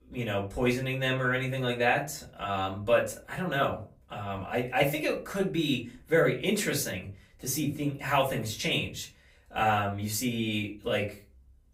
you know poisoning them or anything like that, um, but I don't know. Um, I I think it could be very interesting to see th- how things change. Um, you see, like